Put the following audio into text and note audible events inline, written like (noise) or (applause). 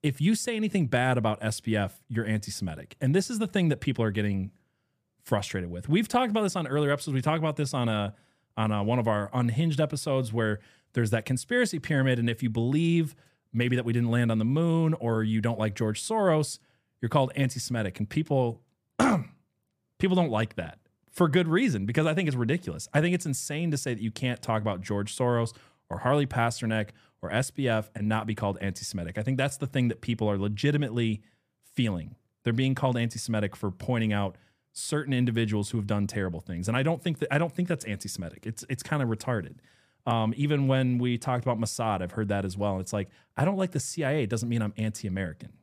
if you say anything bad about spf you're anti-semitic and this is the thing that people are getting frustrated with we've talked about this on earlier episodes we talked about this on, a, on a, one of our unhinged episodes where there's that conspiracy pyramid and if you believe maybe that we didn't land on the moon or you don't like george soros you're called anti-semitic and people (clears throat) people don't like that for good reason because i think it's ridiculous i think it's insane to say that you can't talk about george soros or Harley Pasternak or SPF and not be called anti-Semitic. I think that's the thing that people are legitimately feeling. They're being called anti-Semitic for pointing out certain individuals who have done terrible things, and I don't think that I don't think that's anti-Semitic. It's it's kind of retarded. Um, even when we talked about Mossad, I've heard that as well. It's like I don't like the CIA It doesn't mean I'm anti-American.